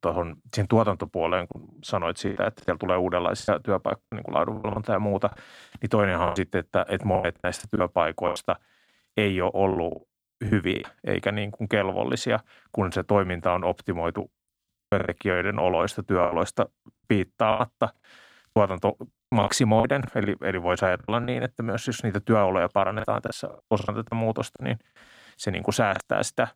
tuohon tuotantopuoleen, kun sanoit siitä, että siellä tulee uudenlaisia työpaikkoja niin kuin laadunvalvonta ja muuta, niin toinenhan on sitten, että, että monet näistä työpaikoista ei ole ollut hyviä eikä niin kuin kelvollisia, kun se toiminta on optimoitu työntekijöiden oloista, työoloista piittaamatta tuotanto maksimoiden, eli, eli voisi ajatella niin, että myös jos niitä työoloja parannetaan tässä osana tätä muutosta, niin se niin kuin säästää, sitä,